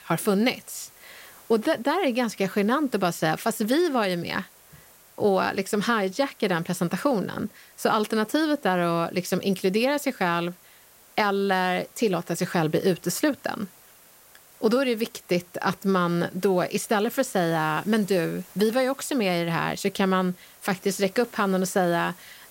har funnits. Och d- där är det ganska genant att bara säga, fast vi var ju med och liksom hijacka den presentationen. Så alternativet är att liksom inkludera sig själv eller tillåta sig själv bli utesluten. Och då är det viktigt att man då istället för att säga men du, vi var ju också med i det här, så kan man faktiskt räcka upp handen och säga